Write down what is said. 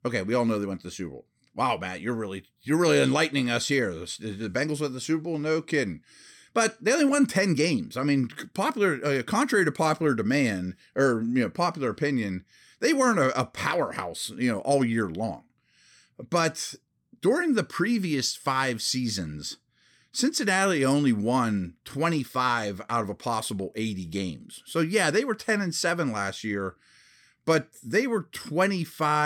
Okay, we all know they went to the Super Bowl. Wow, Matt, you're really you're really enlightening us here. The, the Bengals went to the Super Bowl, no kidding. But they only won 10 games. I mean, popular uh, contrary to popular demand or you know, popular opinion, they weren't a, a powerhouse, you know, all year long. But during the previous 5 seasons, Cincinnati only won 25 out of a possible 80 games. So yeah, they were 10 and 7 last year, but they were